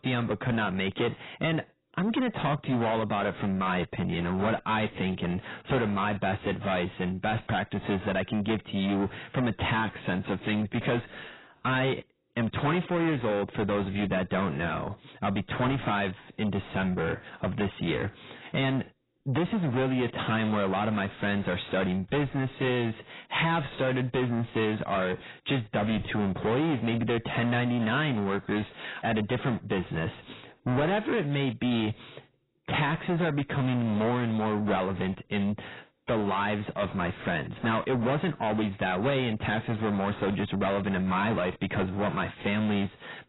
be on but could not make it. And I'm gonna to talk to you all about it from my opinion and what I think, and sort of my best advice and best practices that I can give to you from a tax sense of things. Because I am 24 years old, for those of you that don't know, I'll be 25 in December of this year. And this is really a time where a lot of my friends are starting businesses, have started businesses, are just W 2 employees, maybe they're 1099 workers at a different business. Whatever it may be, taxes are becoming more and more relevant in the lives of my friends. Now, it wasn't always that way, and taxes were more so just relevant in my life because of what my family's